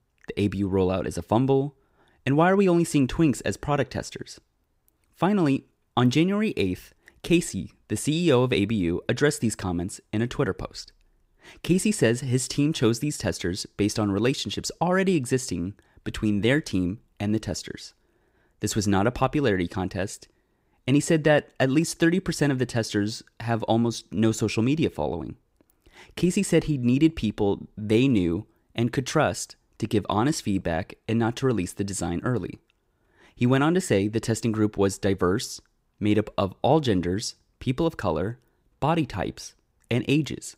the ABU rollout is a fumble, and why are we only seeing Twinks as product testers? Finally, on January 8th, Casey, the CEO of ABU, addressed these comments in a Twitter post. Casey says his team chose these testers based on relationships already existing between their team and the testers. This was not a popularity contest, and he said that at least 30% of the testers have almost no social media following. Casey said he needed people they knew and could trust to give honest feedback and not to release the design early. He went on to say the testing group was diverse, made up of all genders, people of color, body types, and ages